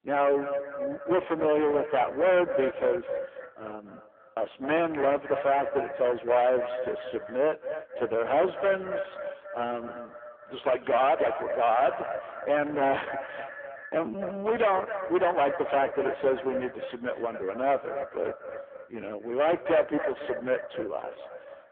now we're familiar with that word because um, us men love the fact that it tells wives to submit to their husbands um, just like god like we're god and uh, And we don't, we don't like the fact that it says we need to submit one to another, but you know, we like to have people submit to us.